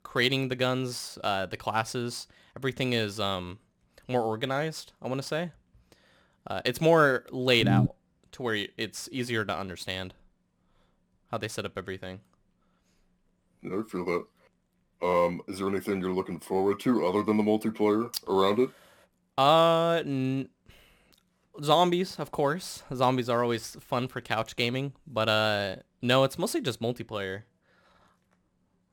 creating the guns uh, the classes everything is um, more organized i want to say uh, it's more laid out to where it's easier to understand how they set up everything yeah, i feel that um, is there anything you're looking forward to other than the multiplayer around it Uh. N- zombies of course zombies are always fun for couch gaming but uh no it's mostly just multiplayer